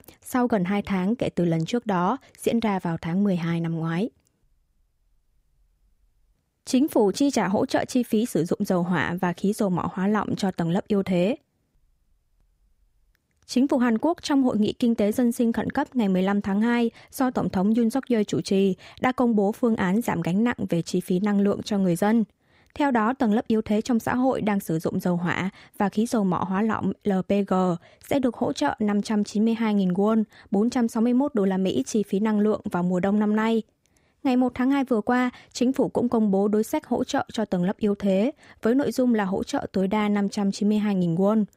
sau gần 2 tháng kể từ lần trước đó diễn ra vào tháng 12 năm ngoái. Chính phủ chi trả hỗ trợ chi phí sử dụng dầu hỏa và khí dầu mỏ hóa lỏng cho tầng lớp yếu thế. Chính phủ Hàn Quốc trong hội nghị kinh tế dân sinh khẩn cấp ngày 15 tháng 2 do tổng thống Yoon Suk Yeol chủ trì đã công bố phương án giảm gánh nặng về chi phí năng lượng cho người dân. Theo đó, tầng lớp yếu thế trong xã hội đang sử dụng dầu hỏa và khí dầu mỏ hóa lỏng LPG sẽ được hỗ trợ 592.000 won, 461 đô la Mỹ chi phí năng lượng vào mùa đông năm nay. Ngày 1 tháng 2 vừa qua, chính phủ cũng công bố đối sách hỗ trợ cho tầng lớp yếu thế, với nội dung là hỗ trợ tối đa 592.000 won.